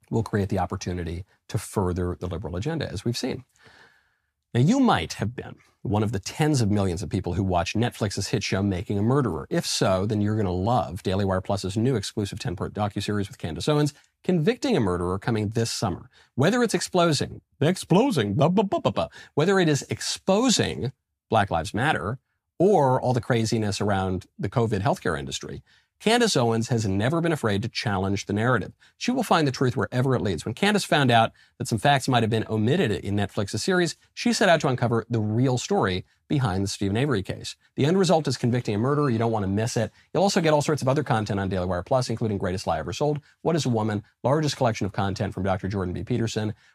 will create the opportunity to further the liberal agenda, as we've seen. Now, you might have been one of the tens of millions of people who watch Netflix's hit show, Making a Murderer. If so, then you're going to love Daily Wire Plus's new exclusive 10-part docuseries with Candace Owens, convicting a murderer coming this summer. Whether it's exposing, exposing, whether it is exposing Black Lives Matter or all the craziness around the COVID healthcare industry, Candace Owens has never been afraid to challenge the narrative. She will find the truth wherever it leads. When Candace found out that some facts might have been omitted in Netflix's series, she set out to uncover the real story behind the Stephen Avery case. The end result is convicting a murderer. You don't want to miss it. You'll also get all sorts of other content on Daily Wire Plus, including Greatest Lie Ever Sold, What Is a Woman, Largest Collection of Content from Dr. Jordan B. Peterson.